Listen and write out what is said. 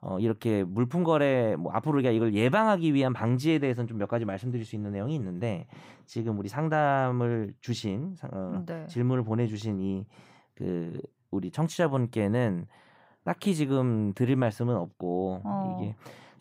어, 이렇게 물품 거래, 뭐, 앞으로 우리가 이걸 예방하기 위한 방지에 대해서는 좀몇 가지 말씀드릴 수 있는 내용이 있는데, 지금 우리 상담을 주신, 어, 네. 질문을 보내주신 이 그, 우리 청취자분께는 딱히 지금 드릴 말씀은 없고, 어. 이게.